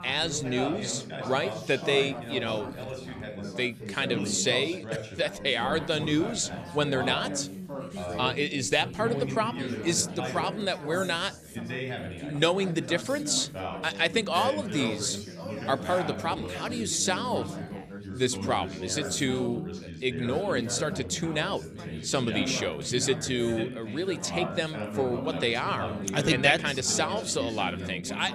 as news? Right? That they you know they kind of say that they are the news when they're not. Uh, is that part of the problem? Is the problem that we're not knowing the difference? I, I think all of these are part of the problem. How do you solve this problem? Is it to ignore and start to tune out some of these shows? Is it to really take them for what they are? I think and that kind of solves a lot of things.